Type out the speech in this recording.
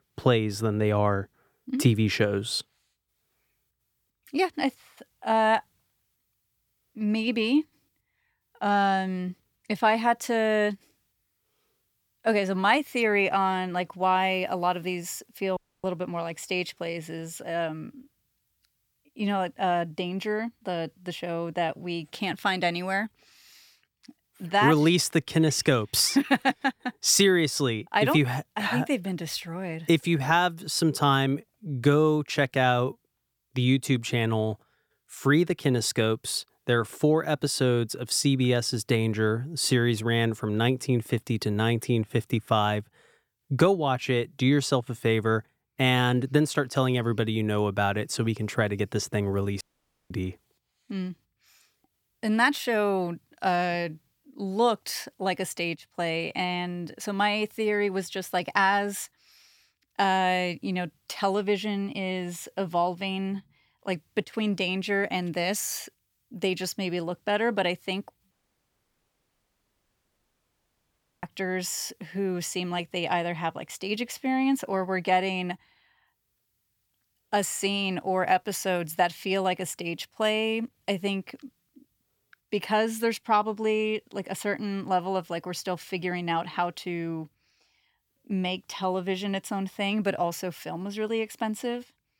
plays than they are mm-hmm. TV shows. Yeah, I th- uh, maybe um, if I had to. Okay, so my theory on like why a lot of these feel little bit more like stage plays is, um, you know, uh, "Danger," the the show that we can't find anywhere. That? release the kinescopes seriously I if don't, you ha- i think they've been destroyed if you have some time go check out the youtube channel free the kinescopes there are four episodes of cbs's danger the series ran from 1950 to 1955 go watch it do yourself a favor and then start telling everybody you know about it so we can try to get this thing released dvd in hmm. that show uh. Looked like a stage play. And so my theory was just like, as uh, you know, television is evolving, like between danger and this, they just maybe look better. But I think actors who seem like they either have like stage experience or we're getting a scene or episodes that feel like a stage play, I think. Because there's probably like a certain level of like we're still figuring out how to make television its own thing, but also film was really expensive.